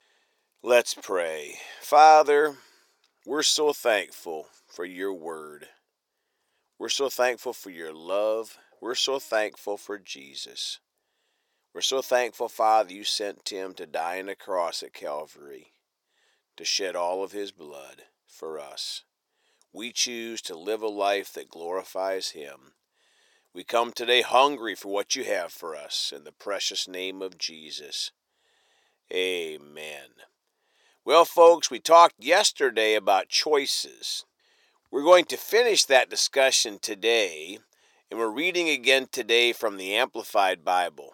let's pray father we're so thankful for your word we're so thankful for your love we're so thankful for jesus we're so thankful father you sent him to die on the cross at calvary to shed all of his blood for us. We choose to live a life that glorifies Him. We come today hungry for what you have for us. In the precious name of Jesus. Amen. Well, folks, we talked yesterday about choices. We're going to finish that discussion today, and we're reading again today from the Amplified Bible.